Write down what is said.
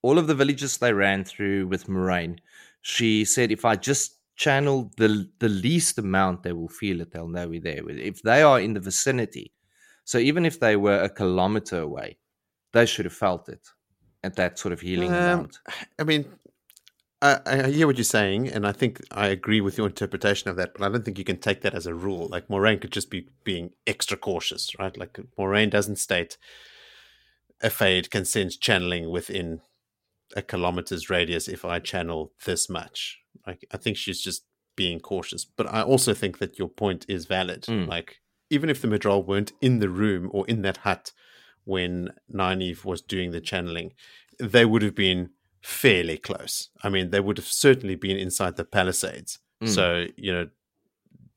all of the villages they ran through with Moraine. She said, "If I just channel the the least amount, they will feel it. They'll know we're there if they are in the vicinity. So even if they were a kilometer away, they should have felt it at that sort of healing um, amount. I mean." I, I hear what you're saying, and I think I agree with your interpretation of that, but I don't think you can take that as a rule. Like, Moraine could just be being extra cautious, right? Like, Moraine doesn't state a fade can sense channeling within a kilometer's radius if I channel this much. Like, I think she's just being cautious. But I also think that your point is valid. Mm. Like, even if the Madrol weren't in the room or in that hut when Nynaeve was doing the channeling, they would have been – fairly close i mean they would have certainly been inside the palisades mm. so you know